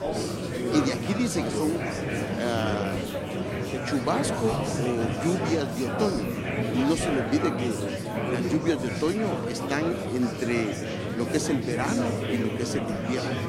Y de aquí dice que son uh, chubasco o lluvias de otoño. No se le olvide que las lluvias de otoño están entre lo que es el verano y lo que es el invierno.